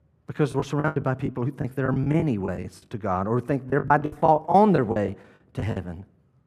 because we're surrounded by people who think there are many ways to god or who think they're by default on their way to heaven